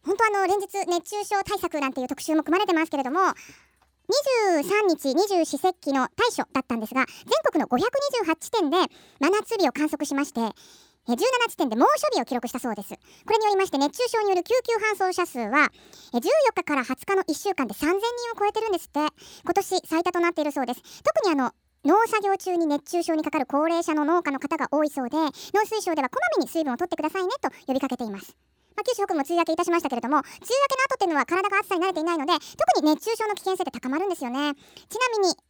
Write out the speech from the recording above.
本当あの連日熱中症対策なんていう特集も組まれてますけれども23日二十四節気の大処だったんですが全国の528地点で真夏日を観測しましてえ17地点で猛暑日を記録したそうですこれによりまして熱中症による救急搬送者数はえ14日から20日の1週間で3000人を超えてるんですって今年最多となっているそうです特にあの農作業中に熱中症にかかる高齢者の農家の方が多いそうで農水省ではこまめに水分を取ってくださいねと呼びかけていますまあ、九州北部も梅雨明けいたしましたけれども梅雨明けの後っていうのは体が暑さに慣れていないので特に熱中症の危険性って高まるんですよねちなみに